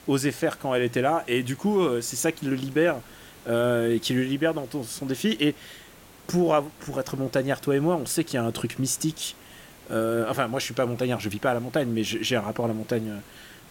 osé faire quand elle était là. Et du coup, c'est ça qui le libère euh, et qui le libère dans ton, son défi. Et pour pour être montagnard, toi et moi, on sait qu'il y a un truc mystique. Euh, mmh. enfin moi je suis pas montagnard je vis pas à la montagne mais je, j'ai un rapport à la montagne euh,